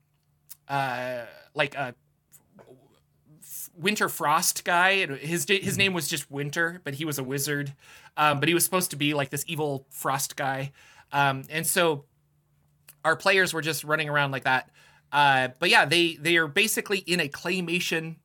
like a uh, Winter Frost guy. His his name was just Winter, but he was a wizard. Uh, but he was supposed to be like this evil frost guy. Um, and so our players were just running around like that. Uh, but yeah, they they are basically in a claymation